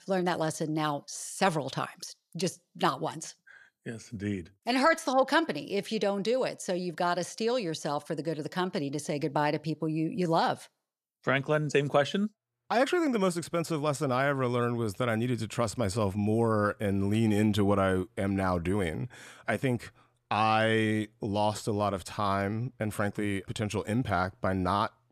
learned that lesson now several times. Just not once. Yes, indeed. And it hurts the whole company if you don't do it. So you've got to steal yourself for the good of the company to say goodbye to people you you love. Franklin, same question. I actually think the most expensive lesson I ever learned was that I needed to trust myself more and lean into what I am now doing. I think I lost a lot of time and frankly, potential impact by not